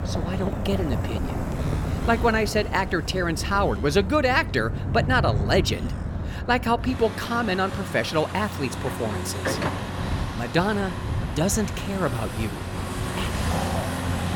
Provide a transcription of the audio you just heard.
so I don't get an opinion. Like when I said actor Terrence Howard was a good actor, but not a legend. Like how people comment on professional athletes' performances. Madonna doesn't care about you at all.